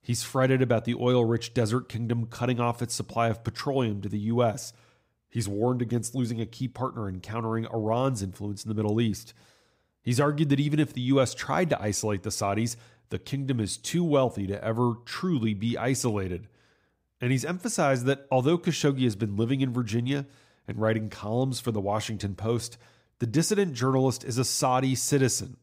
he's fretted about the oil-rich desert kingdom cutting off its supply of petroleum to the us he's warned against losing a key partner in countering iran's influence in the middle east he's argued that even if the us tried to isolate the saudis the kingdom is too wealthy to ever truly be isolated and he's emphasized that although khashoggi has been living in virginia and writing columns for the washington post the dissident journalist is a Saudi citizen,